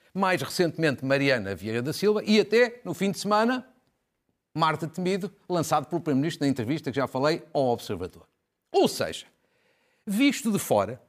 mais recentemente Mariana Vieira da Silva, e até, no fim de semana... Marta Temido, lançado pelo Primeiro-Ministro na entrevista que já falei ao Observador. Ou seja, visto de fora,